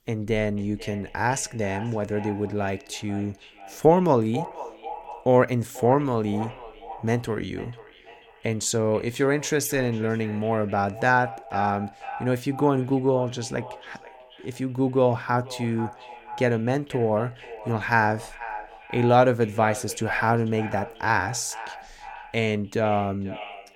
and then you can ask them whether they would like to formally or informally mentor you and so if you're interested in learning more about that um you know if you go on google just like if you google how to get a mentor you'll have a lot of advice as to how to make that ask and um